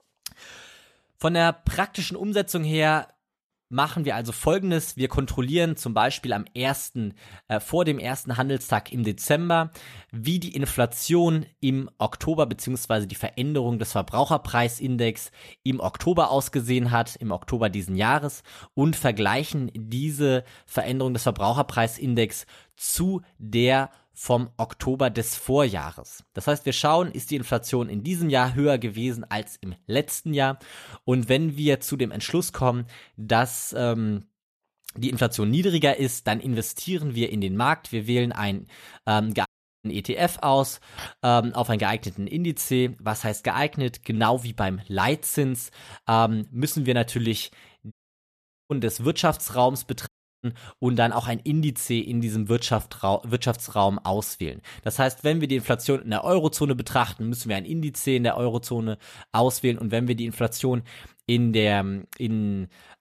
Von der praktischen Umsetzung her. Machen wir also folgendes. Wir kontrollieren zum Beispiel am ersten äh, vor dem ersten Handelstag im Dezember, wie die Inflation im Oktober bzw. die Veränderung des Verbraucherpreisindex im Oktober ausgesehen hat, im Oktober diesen Jahres, und vergleichen diese Veränderung des Verbraucherpreisindex zu der vom Oktober des Vorjahres. Das heißt, wir schauen, ist die Inflation in diesem Jahr höher gewesen als im letzten Jahr. Und wenn wir zu dem Entschluss kommen, dass ähm die Inflation niedriger ist, dann investieren wir in den Markt. Wir wählen einen ähm, geeigneten ETF aus ähm, auf einen geeigneten Indiz. Was heißt geeignet? Genau wie beim Leitzins ähm, müssen wir natürlich Inflation des Wirtschaftsraums betrachten und dann auch ein Indiz in diesem Wirtschaftsraum auswählen. Das heißt, wenn wir die Inflation in der Eurozone betrachten, müssen wir ein Indiz in der Eurozone auswählen und wenn wir die Inflation in, der, in